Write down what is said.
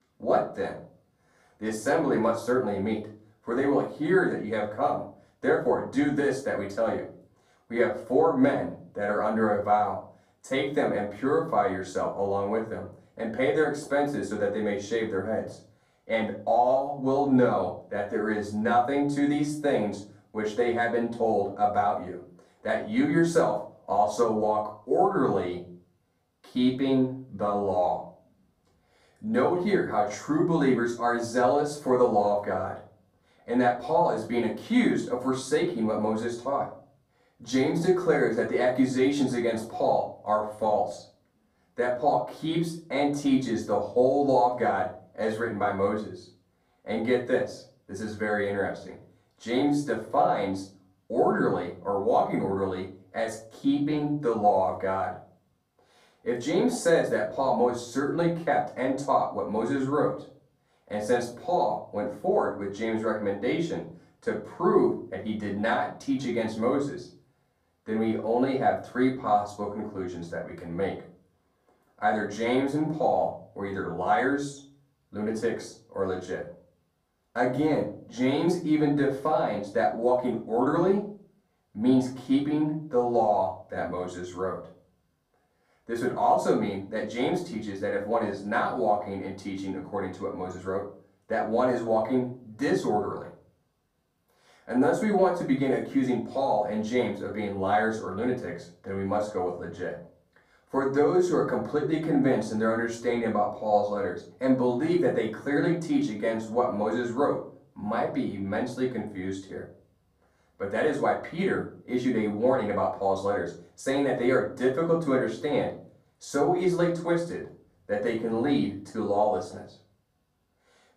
What then? The assembly must certainly meet, for they will hear that you have come. Therefore, do this that we tell you. We have four men that are under a vow. Take them and purify yourself along with them, and pay their expenses so that they may shave their heads. And all will know that there is nothing to these things which they have been told about you, that you yourself also walk orderly, keeping the law. Note here how true believers are zealous for the law of God, and that Paul is being accused of forsaking what Moses taught. James declares that the accusations against Paul are false, that Paul keeps and teaches the whole law of God as written by Moses. And get this, this is very interesting. James defines orderly, or walking orderly, as keeping the law of God. If James says that Paul most certainly kept and taught what Moses wrote, and since Paul went forward with James' recommendation to prove that he did not teach against Moses, then we only have three possible conclusions that we can make either james and paul were either liars lunatics or legit again james even defines that walking orderly means keeping the law that moses wrote this would also mean that james teaches that if one is not walking and teaching according to what moses wrote that one is walking disorderly Unless we want to begin accusing Paul and James of being liars or lunatics, then we must go with legit. For those who are completely convinced in their understanding about Paul's letters and believe that they clearly teach against what Moses wrote might be immensely confused here. But that is why Peter issued a warning about Paul's letters, saying that they are difficult to understand, so easily twisted that they can lead to lawlessness.